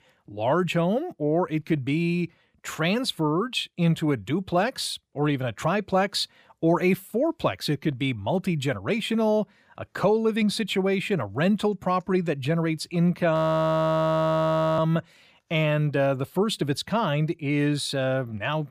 large home or it could be. Transferred into a duplex or even a triplex or a fourplex. It could be multi generational, a co living situation, a rental property that generates income. And uh, the first of its kind is uh, now